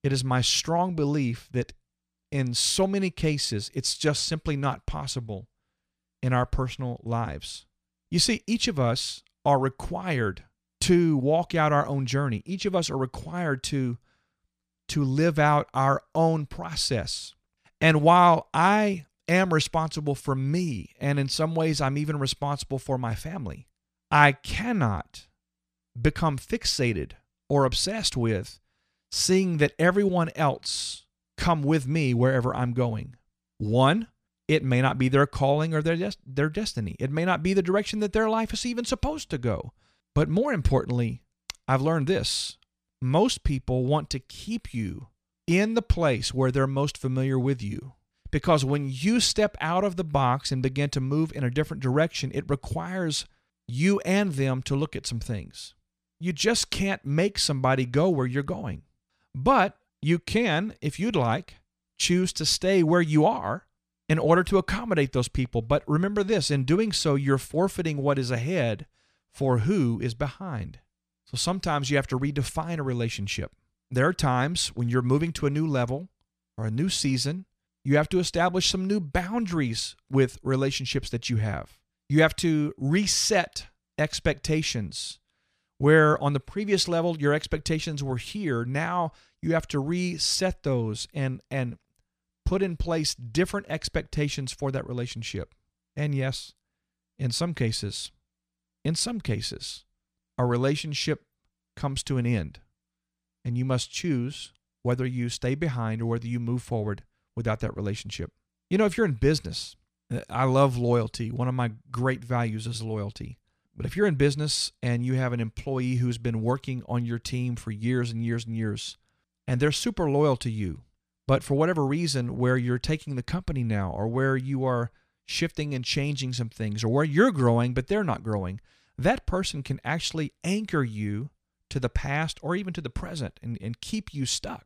it is my strong belief that in so many cases, it's just simply not possible in our personal lives you see each of us are required to walk out our own journey each of us are required to to live out our own process and while i am responsible for me and in some ways i'm even responsible for my family i cannot become fixated or obsessed with seeing that everyone else come with me wherever i'm going one it may not be their calling or their de- their destiny. It may not be the direction that their life is even supposed to go, but more importantly, I've learned this: most people want to keep you in the place where they're most familiar with you, because when you step out of the box and begin to move in a different direction, it requires you and them to look at some things. You just can't make somebody go where you're going, but you can, if you'd like, choose to stay where you are in order to accommodate those people but remember this in doing so you're forfeiting what is ahead for who is behind so sometimes you have to redefine a relationship there are times when you're moving to a new level or a new season you have to establish some new boundaries with relationships that you have you have to reset expectations where on the previous level your expectations were here now you have to reset those and and Put in place different expectations for that relationship. And yes, in some cases, in some cases, a relationship comes to an end. And you must choose whether you stay behind or whether you move forward without that relationship. You know, if you're in business, I love loyalty. One of my great values is loyalty. But if you're in business and you have an employee who's been working on your team for years and years and years, and they're super loyal to you, but for whatever reason, where you're taking the company now, or where you are shifting and changing some things, or where you're growing but they're not growing, that person can actually anchor you to the past or even to the present and, and keep you